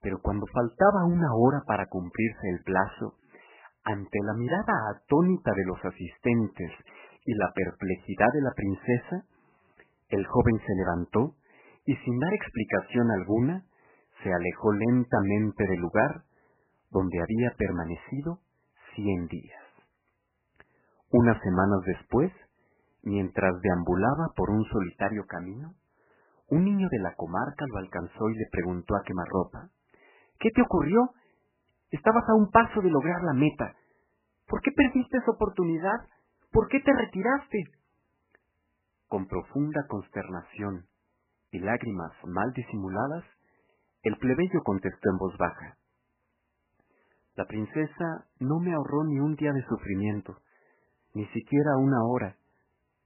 Pero cuando faltaba una hora para cumplirse el plazo, ante la mirada atónita de los asistentes y la perplejidad de la princesa, el joven se levantó y, sin dar explicación alguna, se alejó lentamente del lugar donde había permanecido cien días. Unas semanas después, mientras deambulaba por un solitario camino, un niño de la comarca lo alcanzó y le preguntó a quemarropa: ¿Qué te ocurrió? Estabas a un paso de lograr la meta. ¿Por qué perdiste esa oportunidad? ¿Por qué te retiraste? Con profunda consternación y lágrimas mal disimuladas, el plebeyo contestó en voz baja. La princesa no me ahorró ni un día de sufrimiento, ni siquiera una hora.